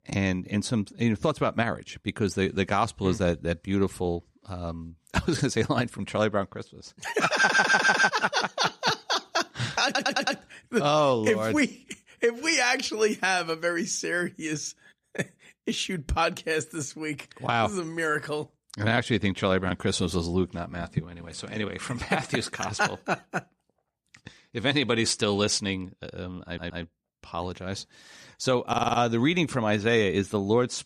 and and some you know, thoughts about marriage because the, the gospel is that that beautiful. Um, I was going to say line from Charlie Brown Christmas. I, oh Lord. If we- If we actually have a very serious issued podcast this week, this is a miracle. And I actually think Charlie Brown Christmas was Luke, not Matthew, anyway. So, anyway, from Matthew's gospel. If anybody's still listening, um, I apologize. So, uh, the reading from Isaiah is the Lord